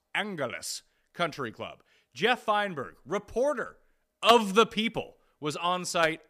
Angeles Country Club? Jeff Feinberg, reporter of the people, was on site